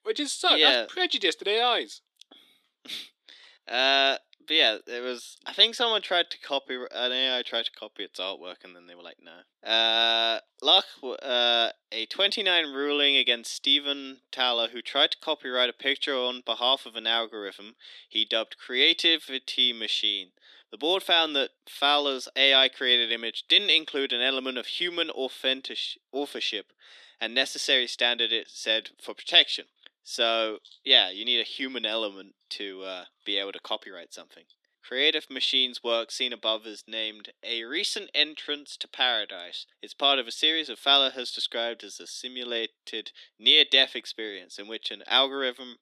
which is so yeah. prejudice to AIs. uh, but yeah, it was. I think someone tried to copy an AI tried to copy its artwork, and then they were like, "No, uh, luck." Uh, a 29 ruling against Stephen Taller, who tried to copyright a picture on behalf of an algorithm he dubbed Creativity Machine. The board found that Fowler's AI created image didn't include an element of human authentish- authorship and necessary standard, it said, for protection. So, yeah, you need a human element to uh, be able to copyright something creative machines work seen above is named a recent entrance to paradise it's part of a series of phallus has described as a simulated near-death experience in which an algorithm